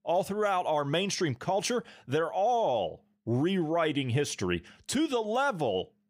all throughout our mainstream culture, they're all rewriting history to the level